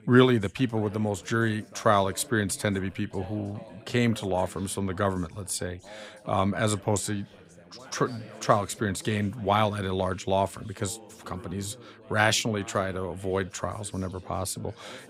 really, the people with the most jury trial experience tend to be people who came to law firms from the government, let's say, um, as opposed to. Trial experience gained while at a large law firm, because companies rationally try to avoid trials whenever possible.